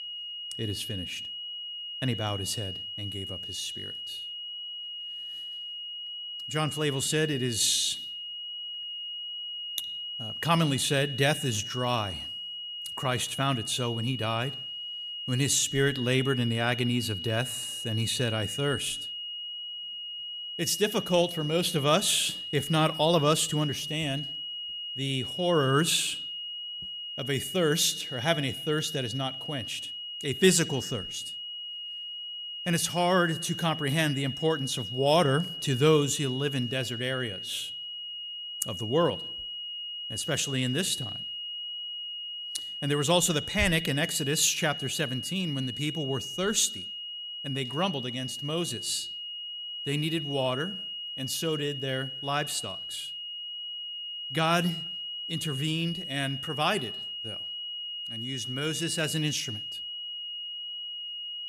it is finished and he bowed his head and gave up his spirit john flavel said it is uh, commonly said death is dry christ found it so when he died when his spirit labored in the agonies of death and he said i thirst it's difficult for most of us if not all of us to understand the horrors of a thirst or having a thirst that is not quenched, a physical thirst. And it's hard to comprehend the importance of water to those who live in desert areas of the world, especially in this time. And there was also the panic in Exodus chapter 17 when the people were thirsty and they grumbled against Moses. They needed water and so did their livestock. God intervened and provided and used moses as an instrument